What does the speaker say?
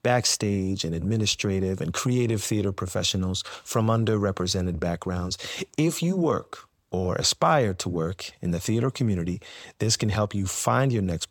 backstage and administrative and creative theater professionals from underrepresented backgrounds. If you work or aspire to work in the theater community, this can help you find your next